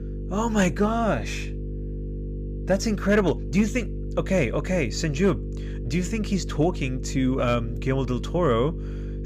Oh my gosh. That's incredible. Do you think. Okay, okay, Sanjub. Do you think he's talking to um, Guillermo del Toro